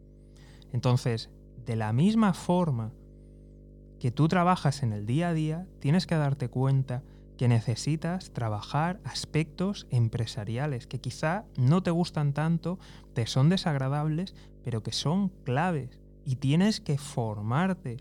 Entonces, de la misma forma que tú trabajas en el día a día, tienes que darte cuenta que necesitas trabajar aspectos empresariales que quizá no te gustan tanto, te son desagradables, pero que son claves y tienes que formarte